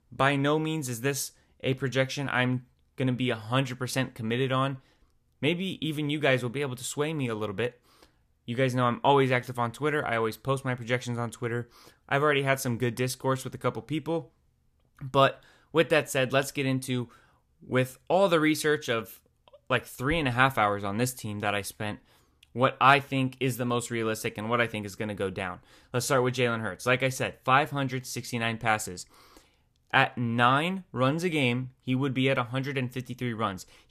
by no means is this a projection I'm going to be 100% committed on. Maybe even you guys will be able to sway me a little bit. You guys know I'm always active on Twitter. I always post my projections on Twitter. I've already had some good discourse with a couple people. But with that said, let's get into with all the research of like three and a half hours on this team that I spent, what I think is the most realistic and what I think is going to go down. Let's start with Jalen Hurts. Like I said, 569 passes. At nine runs a game, he would be at 153 runs.